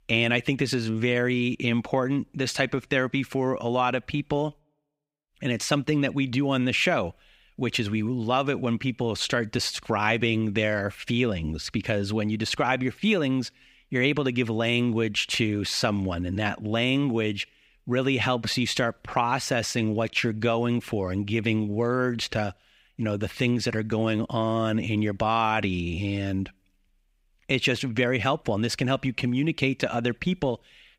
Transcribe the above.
And I think this is very important, this type of therapy for a lot of people. And it's something that we do on the show. Which is we love it when people start describing their feelings, because when you describe your feelings, you're able to give language to someone, and that language really helps you start processing what you're going for and giving words to you know the things that are going on in your body, and it's just very helpful, and this can help you communicate to other people